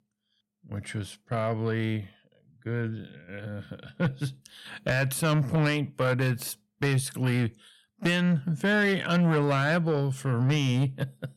Which was probably good uh, at some point. But it's basically. Been very unreliable for me.